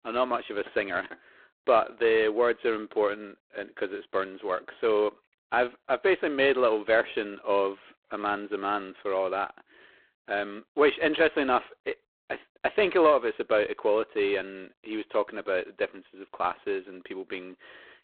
i'm not much of a singer but the words are important and because it's burns work so i've i've basically made a little version of a man's a man for all that um which interestingly enough it, I, th- I think a lot of it's about equality and he was talking about the differences of classes and people being